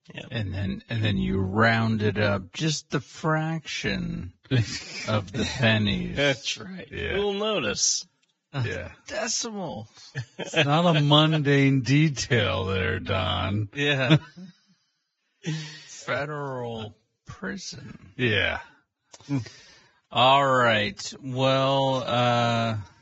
Yeah. And, then, and then you rounded up just the fraction of the pennies. that's right. Yeah. You'll notice. Yeah, decimals. It's not a mundane detail, there, Don. Yeah, federal prison. Yeah. All right. Well, uh